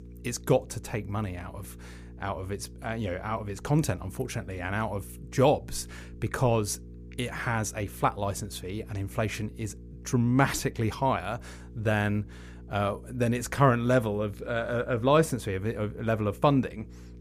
it's got to take money out of out of its uh, you know out of its content unfortunately and out of jobs because it has a flat license fee and inflation is dramatically higher than uh, than its current level of uh, of license fee of, of level of funding